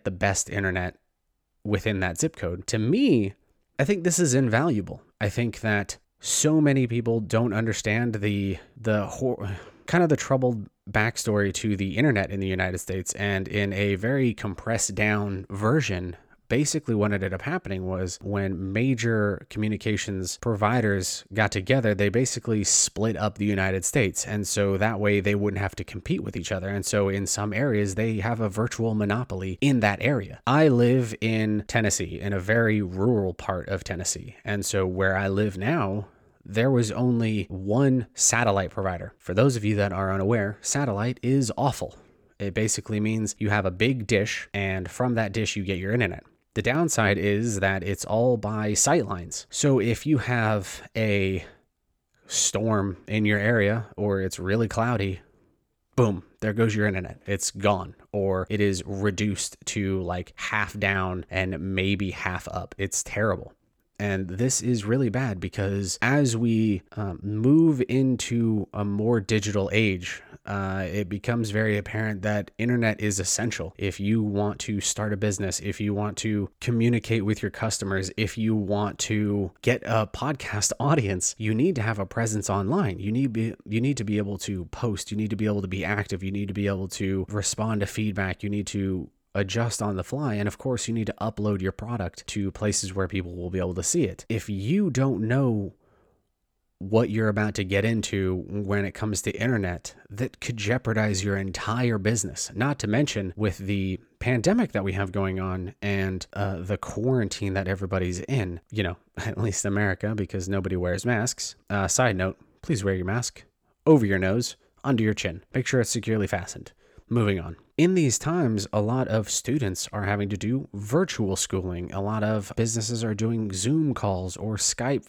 the best internet within that zip code to me i think this is invaluable i think that so many people don't understand the, the whor- kind of the troubled backstory to the internet in the united states and in a very compressed down version basically what ended up happening was when major communications providers got together they basically split up the united states and so that way they wouldn't have to compete with each other and so in some areas they have a virtual monopoly in that area i live in tennessee in a very rural part of tennessee and so where i live now there was only one satellite provider. For those of you that are unaware, satellite is awful. It basically means you have a big dish and from that dish you get your internet. The downside is that it's all by sight lines. So if you have a storm in your area or it's really cloudy, boom, there goes your internet. It's gone or it is reduced to like half down and maybe half up. It's terrible and this is really bad because as we um, move into a more digital age uh, it becomes very apparent that internet is essential if you want to start a business if you want to communicate with your customers if you want to get a podcast audience you need to have a presence online you need be, you need to be able to post you need to be able to be active you need to be able to respond to feedback you need to adjust on the fly and of course you need to upload your product to places where people will be able to see it. if you don't know what you're about to get into when it comes to internet that could jeopardize your entire business not to mention with the pandemic that we have going on and uh, the quarantine that everybody's in you know at least America because nobody wears masks uh, side note please wear your mask over your nose under your chin make sure it's securely fastened. Moving on. In these times, a lot of students are having to do virtual schooling. A lot of businesses are doing Zoom calls or Skype